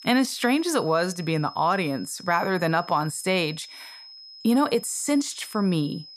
and as strange as it was to be in the audience rather than up on stage you know it cinched for me